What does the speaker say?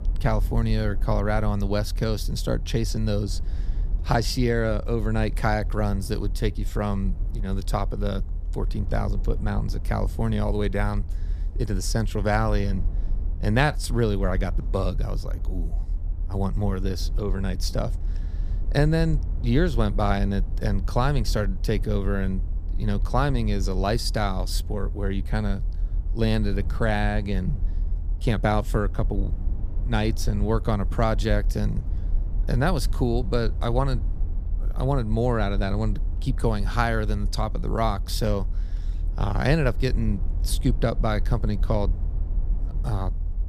california or colorado on the west coast and start chasing those High Sierra overnight kayak runs that would take you from, you know, the top of the fourteen thousand foot mountains of California all the way down into the Central Valley. And and that's really where I got the bug. I was like, Ooh, I want more of this overnight stuff. And then years went by and it and climbing started to take over. And, you know, climbing is a lifestyle sport where you kind of land at a crag and camp out for a couple nights and work on a project and and that was cool, but I wanted, I wanted more out of that. I wanted to keep going higher than the top of the rock. So uh, I ended up getting scooped up by a company called